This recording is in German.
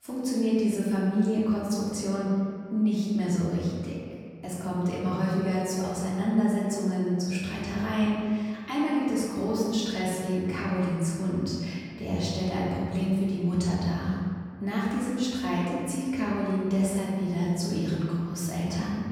funktioniert diese Familienkonstruktion nicht mehr so richtig. Es kommt immer häufiger zu Auseinandersetzungen, zu Streitereien. Einmal gibt es großen Stress wegen Carolins Hund. Der stellt ein Problem für die Mutter dar. Nach diesem Streit zieht Caroline deshalb wieder zu ihren Großeltern.